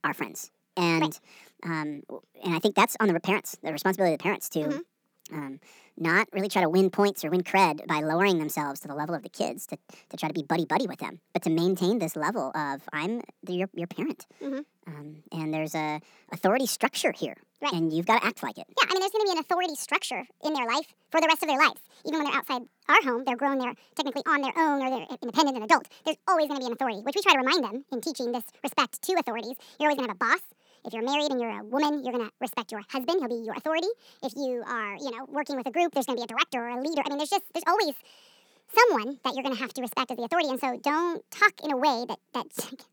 our friends. And, right. um, and I think that's on the parents, the responsibility of the parents to, mm-hmm. um, not really try to win points or win cred by lowering themselves to the level of the kids to to try to be buddy buddy with them, but to maintain this level of I'm the, your your parent. Mm-hmm. Um, and there's a Authority structure here. Right. And you've got to act like it. Yeah. I mean, there's going to be an authority structure in their life for the rest of their lives. Even when they're outside our home, they're grown, they're technically on their own or they're independent and adult. There's always going to be an authority, which we try to remind them in teaching this respect to authorities. You're always going to have a boss. If you're married and you're a woman, you're going to respect your husband. He'll be your authority. If you are, you know, working with a group, there's going to be a director or a leader. I mean, there's just there's always someone that you're going to have to respect as the authority. And so don't talk in a way that that